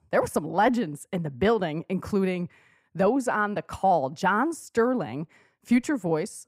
there were some legends in the building, including those on the call, John Sterling. Future voice